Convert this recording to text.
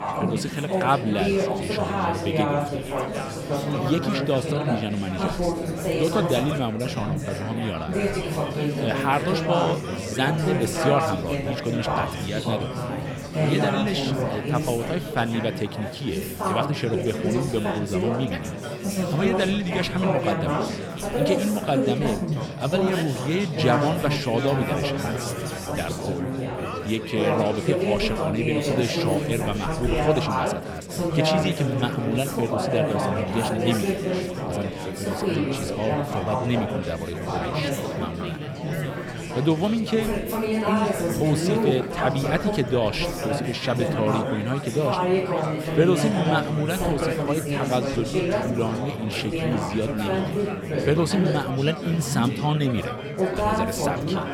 فردوسی خیلی قبل از اینکه شاهنامه رو بگه گفته یکیش داستان بیژن و منیژه است دو تا دلیل معمولا شاهنامه پژوها میارن هر دوش با زن بسیار همراه هیچ کدومش قطعیت نداره یه دلیلش تفاوت فنی و تکنیکیه که وقتی شعر رو بخونیم به مرور زمان میبینیم اما یه دلیل دیگهش همین مقدمه است اینکه این مقدمه اول یه روحیه جوان و شادابی درش هست در کل یک رابطه عاشقانه بین خود شاعر و محبوب خودش این وسط هست که چیزی که معمولا فردوسی در داستانه دیگهش نمیگدش اصلا فردوسی از این چیزها صحبت نمیکنه درباره خودش معمولا و دوم اینکه این توصیف طبیعتی که داشت توصیف شب تاریک و اینهایی که داشت فردوسی معمولا توصیف های تغزلی طولانی این شکلی زیاد نمیگه فردوسی معمولا این سمت ها نمیره از نظر سبکی